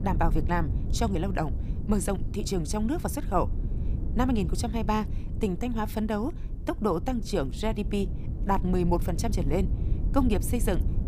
đảm bảo việc làm cho người lao động, mở rộng thị trường trong nước và xuất khẩu. Năm 2023, tỉnh Thanh Hóa phấn đấu tốc độ tăng trưởng GDP đạt 11% trở lên, công nghiệp xây dựng